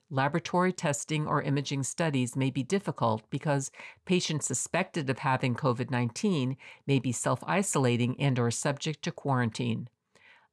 laboratory testing or imaging studies may be difficult because patients suspected of having COVID-19 may be self-isolating and/or subject to quarantine.